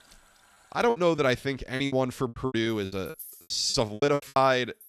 I don't know that I think anyone for Purdue is a solidified,